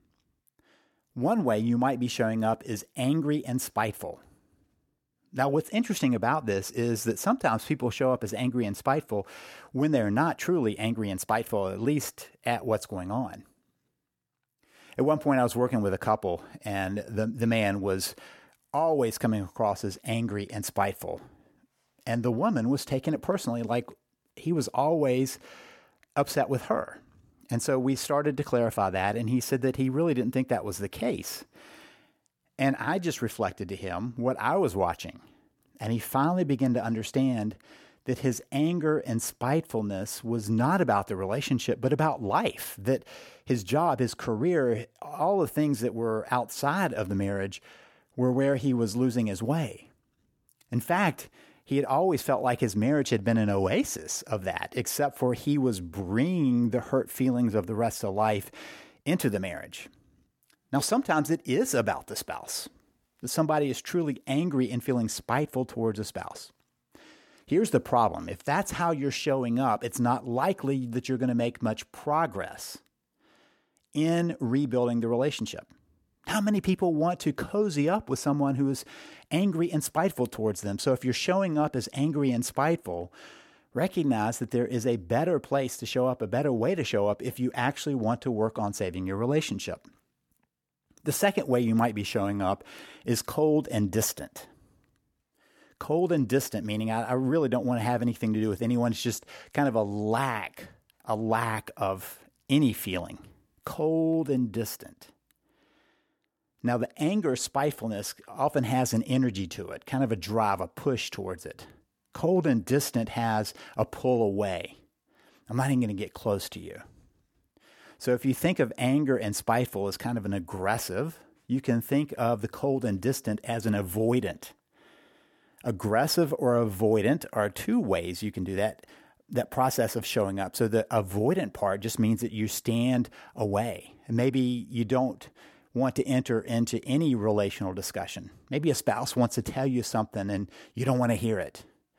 One way you might be showing up is angry and spiteful. Now, what's interesting about this is that sometimes people show up as angry and spiteful when they're not truly angry and spiteful, at least at what's going on. At one point, I was working with a couple, and the, the man was always coming across as angry and spiteful. And the woman was taking it personally, like he was always upset with her. And so we started to clarify that, and he said that he really didn't think that was the case. And I just reflected to him what I was watching. And he finally began to understand that his anger and spitefulness was not about the relationship, but about life, that his job, his career, all the things that were outside of the marriage were where he was losing his way. In fact, he had always felt like his marriage had been an oasis of that, except for he was bringing the hurt feelings of the rest of life into the marriage. Now, sometimes it is about the spouse. That somebody is truly angry and feeling spiteful towards a spouse. Here's the problem if that's how you're showing up, it's not likely that you're going to make much progress in rebuilding the relationship. How many people want to cozy up with someone who is angry and spiteful towards them? So, if you're showing up as angry and spiteful, recognize that there is a better place to show up, a better way to show up if you actually want to work on saving your relationship. The second way you might be showing up is cold and distant. Cold and distant, meaning I, I really don't want to have anything to do with anyone. It's just kind of a lack, a lack of any feeling. Cold and distant now the anger spitefulness often has an energy to it kind of a drive a push towards it cold and distant has a pull away i'm not even going to get close to you so if you think of anger and spiteful as kind of an aggressive you can think of the cold and distant as an avoidant aggressive or avoidant are two ways you can do that that process of showing up so the avoidant part just means that you stand away and maybe you don't Want to enter into any relational discussion? Maybe a spouse wants to tell you something, and you don't want to hear it,